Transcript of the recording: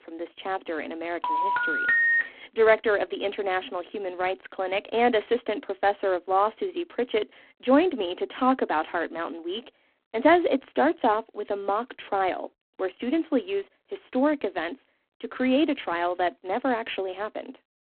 from this chapter in American history. Director of the International Human Rights Clinic and Assistant Professor of Law, Susie Pritchett, joined me to talk about Heart Mountain Week and says it starts off with a mock trial where students will use historic events to create a trial that never actually happened.